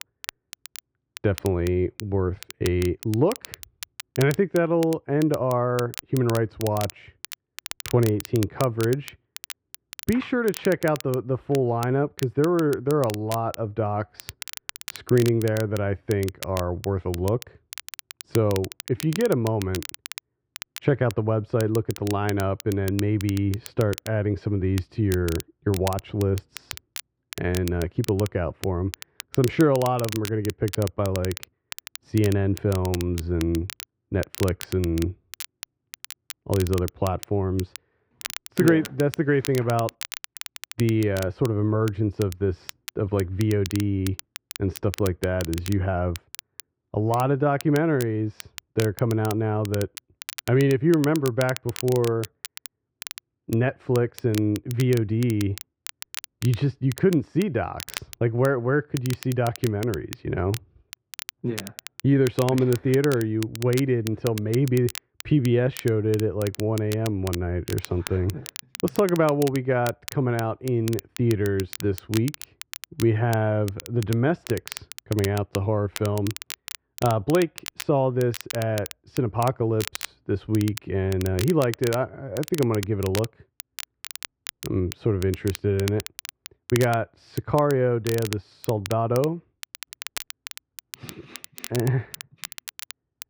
definitely worth a look. And I think that'll end our Human Rights Watch 2018 coverage. Be sure to check out the the full lineup because there were there are a lot of docs. Screening there that I think are worth a look. So if you get a moment, check out the website, look at the lineup, and then maybe start adding some of these to your your watch lists and uh, keep a lookout for them because I'm sure a lot of them are going to get picked up by like CNN Films and Netflix and all these other platforms. It's the yeah. great that's the great thing about the uh, sort of emergence of this of like VOD. And stuff like that is you have a lot of documentaries that are coming out now. That I mean, if you remember back before Netflix and VOD, you just you couldn't see docs. Like where where could you see documentaries? You know, yeah. You either saw them in the theater, or you waited until maybe PBS showed it at like one a.m. one night or something. Let's talk about what we got coming out in theaters this week. We have the domestics coming out the horror film. uh Blake saw this at Cinepocalypse this week, and uh, he liked it i I think I'm gonna give it a look. I'm sort of interested in it. We got Sicario de the Soldado